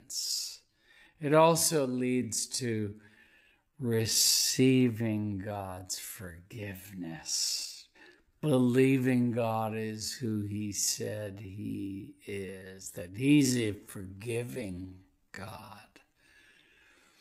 It also leads to receiving God's forgiveness. believing God is who he said he is that he's a forgiving God